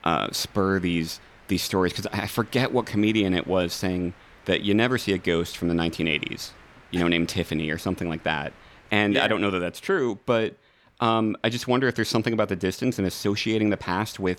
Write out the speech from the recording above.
uh, spur these these stories. Because I forget what comedian it was saying that you never see a ghost from the 1980s, you know, named Tiffany or something like that. And yeah. I don't know that that's true, but. Um, I just wonder if there's something about the distance and associating the past